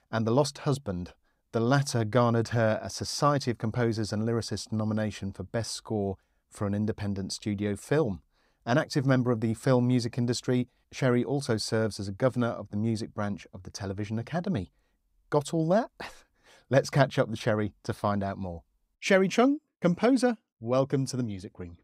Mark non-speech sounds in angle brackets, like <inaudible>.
and The Lost Husband. The latter garnered her a Society of Composers and Lyricists nomination for Best Score for an Independent Studio Film. An active member of the film music industry, Sherry also serves as a governor of the music branch of the Television Academy. Got all that? <laughs> Let's catch up with Sherry to find out more. Sherry Chung, composer, welcome to the music ring.